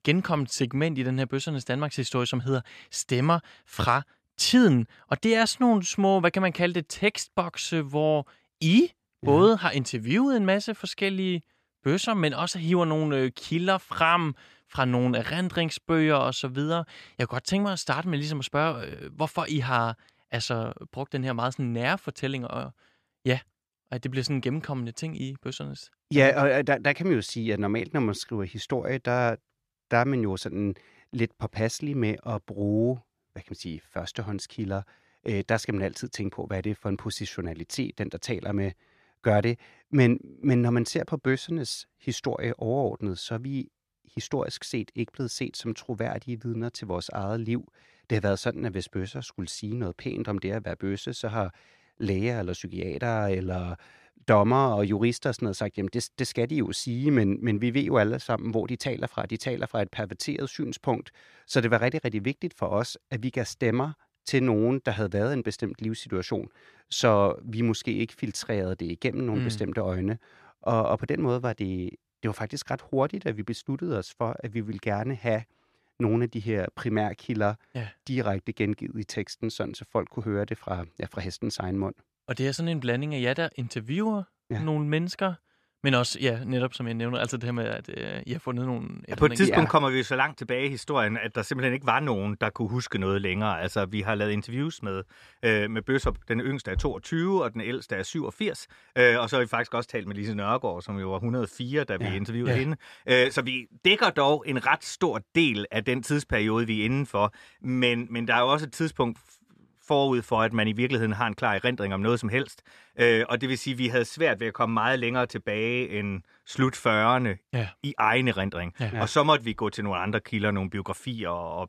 genkommet segment i den her Bøssernes Danmarks historie, som hedder Stemmer fra tiden. Og det er sådan nogle små, hvad kan man kalde det, tekstbokse, hvor I både ja. har interviewet en masse forskellige bøsser, men også hiver nogle øh, kilder frem fra nogle erindringsbøger og så videre. Jeg kunne godt tænke mig at starte med ligesom at spørge, øh, hvorfor I har altså, brugt den her meget sådan nære og... Ja, at det bliver sådan en gennemkommende ting i bøssernes. Ja, og der, der, kan man jo sige, at normalt, når man skriver historie, der, der er man jo sådan lidt påpasselig med at bruge, hvad kan man sige, førstehåndskilder. Øh, der skal man altid tænke på, hvad det er det for en positionalitet, den der taler med, gør det. Men, men når man ser på bøssernes historie overordnet, så er vi historisk set ikke blevet set som troværdige vidner til vores eget liv. Det har været sådan, at hvis bøsser skulle sige noget pænt om det at være bøsse, så har læger eller psykiater eller dommer og jurister og sådan noget sagt, jamen det, det, skal de jo sige, men, men vi ved jo alle sammen, hvor de taler fra. De taler fra et perverteret synspunkt, så det var rigtig, rigtig vigtigt for os, at vi kan stemmer til nogen, der havde været en bestemt livssituation, så vi måske ikke filtrerede det igennem nogle mm. bestemte øjne. Og, og på den måde var det, det var faktisk ret hurtigt, at vi besluttede os for, at vi ville gerne have nogle af de her er ja. direkte gengivet i teksten sådan så folk kunne høre det fra ja, fra Hestens egen mund og det er sådan en blanding af ja, der interviewer ja. nogle mennesker men også, ja, netop som jeg nævner, altså det her med, at jeg øh, har fundet nogle... Et ja, på et andet, tidspunkt ja. kommer vi så langt tilbage i historien, at der simpelthen ikke var nogen, der kunne huske noget længere. Altså, vi har lavet interviews med, øh, med Bøsup, den yngste er 22, og den ældste er 87. Øh, og så har vi faktisk også talt med Lise Nørregård, som jo var 104, da vi ja. interviewede ja. hende. Øh, så vi dækker dog en ret stor del af den tidsperiode, vi er inden for. Men, men der er jo også et tidspunkt forud for at man i virkeligheden har en klar erindring om noget som helst, øh, og det vil sige, at vi havde svært ved at komme meget længere tilbage end slut slutførerne ja. i egen rendring, ja, ja. og så måtte vi gå til nogle andre kilder, nogle biografier og, og